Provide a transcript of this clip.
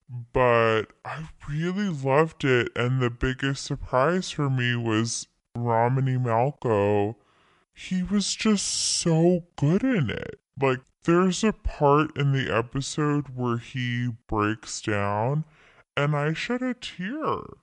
but i really loved it and the biggest surprise for me was romany malco. He was just so good in it. Like there's a part in the episode where he breaks down and I shed a tear.